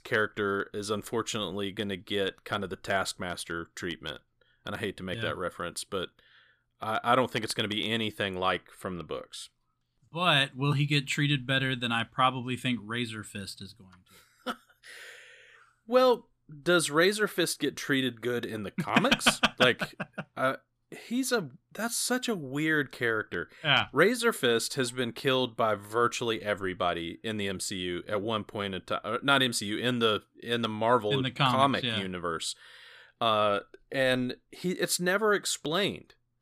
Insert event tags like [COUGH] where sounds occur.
character is unfortunately going to get kind of the Taskmaster treatment. And I hate to make yeah. that reference, but I, I don't think it's going to be anything like from the books. But will he get treated better than I probably think Razor Fist is going to? [LAUGHS] well, does Razor Fist get treated good in the comics? [LAUGHS] like, I. He's a. That's such a weird character. Yeah. Razor Fist has been killed by virtually everybody in the MCU at one point in time. Not MCU in the in the Marvel in the comics, comic yeah. universe. Uh, and he. It's never explained.